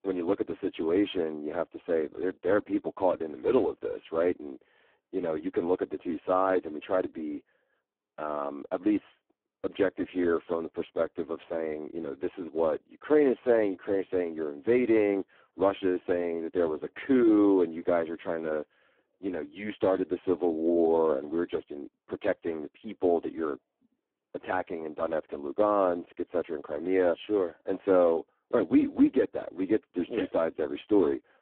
when you look at the situation, you have to say there there are people caught in the middle of this, right? And you know, you can look at the two sides and we try to be um at least objective here from the perspective of saying, you know, this is what Ukraine is saying. Ukraine is saying you're invading. Russia is saying that there was a coup, and you guys are trying to, you know, you started the civil war and we're just in protecting the people that you're attacking in Donetsk and Lugansk, etc. in Crimea. Sure. And so right, we we get that. We get that there's two yeah. sides to every story.